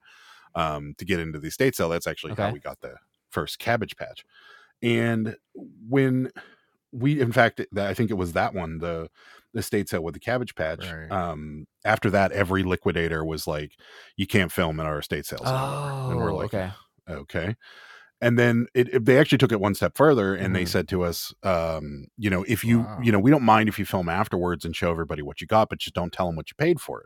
um, to get into the estate sale. That's actually okay. how we got the first cabbage patch and when we in fact i think it was that one the estate the sale with the cabbage patch right. um, after that every liquidator was like you can't film in our estate sales oh, and we're like, okay. okay and then it, it they actually took it one step further and mm-hmm. they said to us um, you know if you wow. you know we don't mind if you film afterwards and show everybody what you got but just don't tell them what you paid for